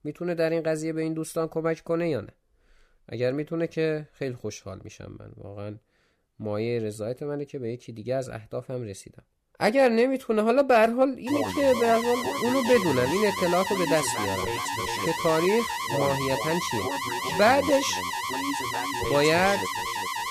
میتونه در این قضیه به این دوستان کمک کنه یا نه اگر میتونه که خیلی خوشحال میشم من واقعا مایه رضایت منه که به یکی دیگه از اهدافم رسیدم اگر نمیتونه حالا به هر اینه که به هر حال اونو بدونن این اطلاعاتو به دست بیارن که تاریخ ماهیتاً چیه بعدش باید